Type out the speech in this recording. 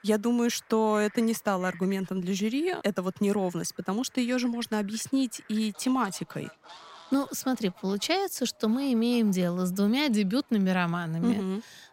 Я думаю, что это не стало аргументом для жюри, это вот неровность, потому что ее же можно объяснить и тематикой. Ну смотри, получается, что мы имеем дело с двумя дебютными романами, mm-hmm